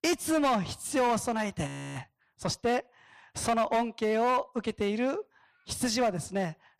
いつも必要を備えて、そしてその恩恵を受けている羊はですね